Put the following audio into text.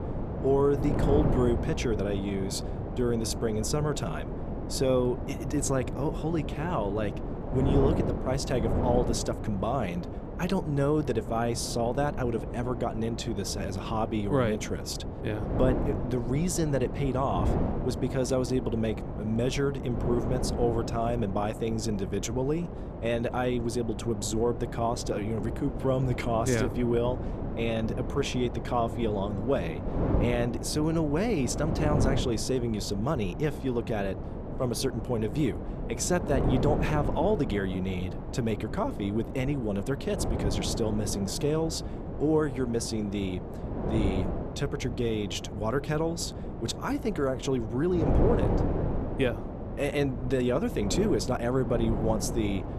or the cold brew pitcher that I use. During the spring and summertime, so it's like, oh, holy cow! Like when you look at the price tag of all the stuff combined, I don't know that if I saw that, I would have ever gotten into this as a hobby or an right. interest. Yeah. But the reason that it paid off was because I was able to make measured improvements over time and buy things individually, and I was able to absorb the cost, you know, recoup from the cost, yeah. if you will, and appreciate the coffee along the way. And so in a way Stumptown's actually saving you some money if you look at it from a certain point of view except that you don't have all the gear you need to make your coffee with any one of their kits because you're still missing scales or you're missing the the temperature gauged water kettles which I think are actually really important. Yeah. A- and the other thing too is not everybody wants the